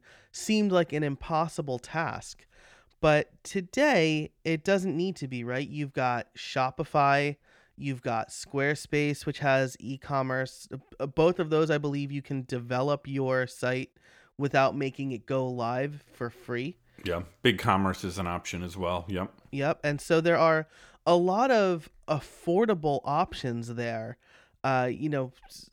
seemed like an impossible task, but today it doesn't need to be, right? You've got Shopify, you've got Squarespace, which has e-commerce. Both of those, I believe, you can develop your site without making it go live for free yeah big commerce is an option as well yep yep and so there are a lot of affordable options there uh you know